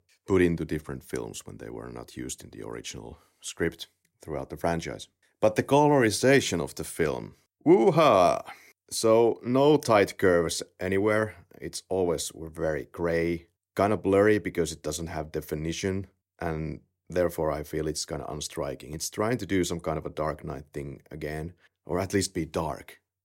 put into different films when they were not used in the original script. Throughout the franchise. But the colorization of the film. woo So, no tight curves anywhere. It's always very gray, kind of blurry because it doesn't have definition, and therefore I feel it's kind of unstriking. It's trying to do some kind of a dark night thing again, or at least be dark.